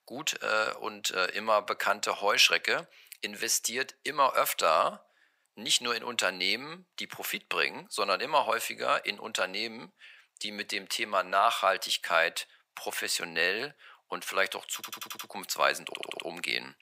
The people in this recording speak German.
gut und immer bekannte heuschrecke investiert immer öfter nicht nur in Unternehmen, die Profit bringen, sondern immer häufiger in Unternehmen, die mit dem Thema Nachhaltigkeit professionell und vielleicht auch zukunftsweisend umgehen.